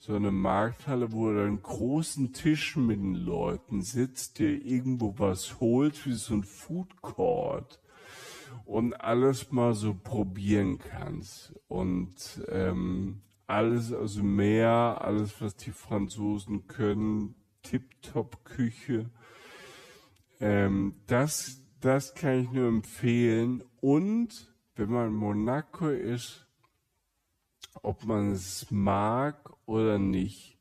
So eine Markthalle, wo du an großen Tischen mit den Leuten sitzt, dir irgendwo was holst, wie so ein Food Court. Und alles mal so probieren kannst. Und ähm, alles, also mehr, alles, was die Franzosen können. Tip-Top-Küche. Ähm, das, das kann ich nur empfehlen. Und, wenn man Monaco ist, ob man es mag oder nicht,